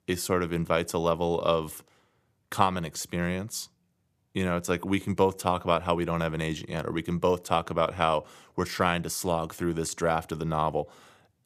it sort of invites a level of common experience you know it's like we can both talk about how we don't have an agent yet or we can both talk about how we're trying to slog through this draft of the novel